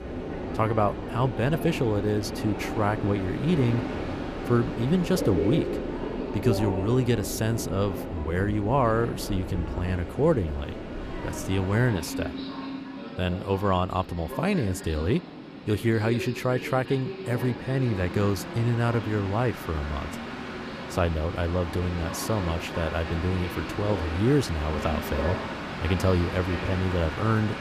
talk about how beneficial it is to track what you're eating. For even just a week, because you'll really get a sense of where you are so you can plan accordingly. That's the awareness step. Then, over on Optimal Finance Daily, you'll hear how you should try tracking every penny that goes in and out of your life for a month. Side note, I love doing that so much that I've been doing it for 12 years now without fail. I can tell you every penny that I've earned